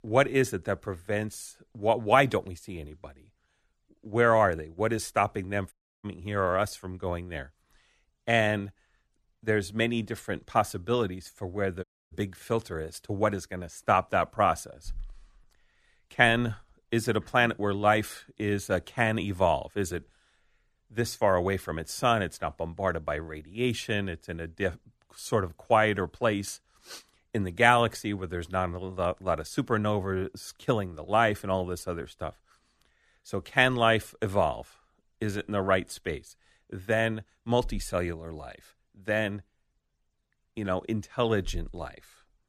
What is it that prevents? What, why don't we see anybody? Where are they? What is stopping them from coming here or us from going there? And there's many different possibilities for where the, big filter is to what is going to stop that process. Can is it a planet where life is uh, can evolve? Is it this far away from its sun? It's not bombarded by radiation. It's in a diff, sort of quieter place in the galaxy where there's not a lot of supernovas killing the life and all this other stuff so can life evolve is it in the right space then multicellular life then you know intelligent life